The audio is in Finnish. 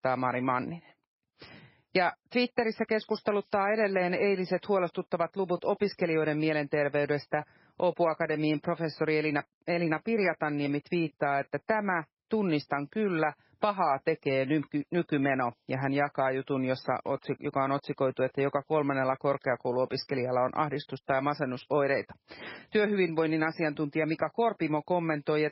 Mari Manninen. Ja Twitterissä keskusteluttaa edelleen eiliset huolestuttavat luvut opiskelijoiden mielenterveydestä Opu-akademiin professori Elina, Elina Pirjatanniemi viittaa, että tämä tunnistan kyllä. Pahaa tekee nykymeno ja hän jakaa jutun, jossa, joka on otsikoitu, että joka kolmannella korkeakouluopiskelijalla on ahdistusta ja masennusoireita. Työhyvinvoinnin asiantuntija Mika Korpimo kommentoi,